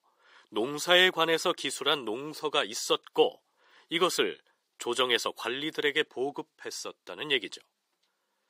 농사에 관해서 기술한 농서가 있었고 이것을 조정에서 관리들에게 보급했었다는 얘기죠.